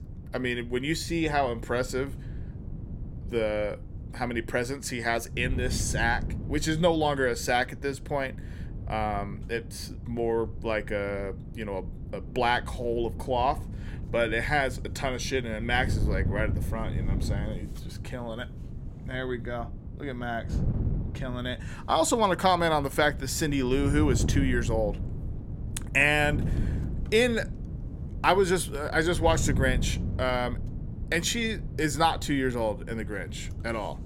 I mean, when you see how impressive the, how many presents he has in this sack, which is no longer a sack at this point, um, it's more like a, you know, a, a black hole of cloth, but it has a ton of shit, in and Max is like right at the front, you know what I'm saying? He's just killing it. There we go. Look at Max, killing it. I also want to comment on the fact that Cindy Lou, who is two years old, and in, I was just uh, I just watched The Grinch, um, and she is not two years old in The Grinch at all,